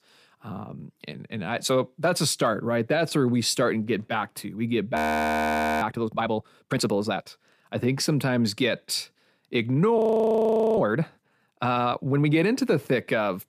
um, and and I, so that's a start, right? That's where we start and get back to. We get back to those Bible principles that I think sometimes get. Ignored uh, when we get into the thick of